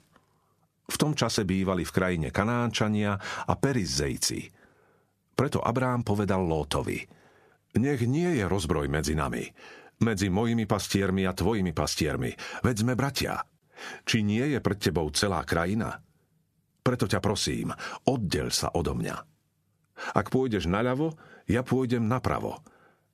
V tom čase bývali v krajine Kanánčania a Perizzejci. Preto Abrám povedal Lótovi, nech nie je rozbroj medzi nami, medzi mojimi pastiermi a tvojimi pastiermi, veď sme bratia. Či nie je pred tebou celá krajina? Preto ťa prosím, oddel sa odo mňa. Ak pôjdeš naľavo, ja pôjdem napravo,